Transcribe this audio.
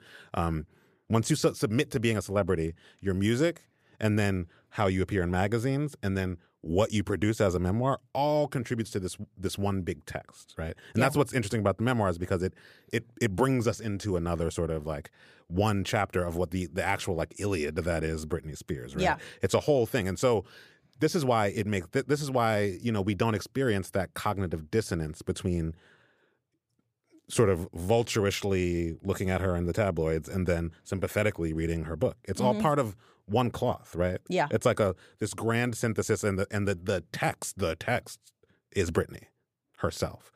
Um, once you su- submit to being a celebrity, your music, and then how you appear in magazines, and then what you produce as a memoir all contributes to this this one big text, right? And yeah. that's what's interesting about the memoirs because it it it brings us into another sort of like one chapter of what the the actual like Iliad that is Britney Spears. Right? Yeah, it's a whole thing, and so this is why it makes this is why you know we don't experience that cognitive dissonance between sort of vulturishly looking at her in the tabloids and then sympathetically reading her book it's mm-hmm. all part of one cloth right yeah it's like a this grand synthesis and the and the, the text the text is Brittany herself